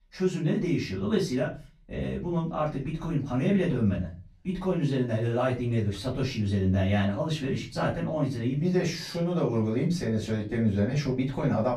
çözümleri değişiyor. Dolayısıyla e, bunun artık Bitcoin'in paraya bile dönmeden Bitcoin üzerinden ya Lightning nedir? Satoshi üzerinden yani alışveriş zaten 10 üzerine gidiyor. Bir de şunu da vurgulayayım senin söylediklerin üzerine. Şu Bitcoin